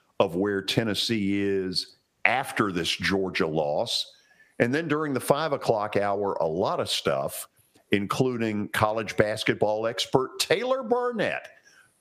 of where Tennessee is after this Georgia loss. And then during the five o'clock hour, a lot of stuff, including college basketball expert Taylor Barnett,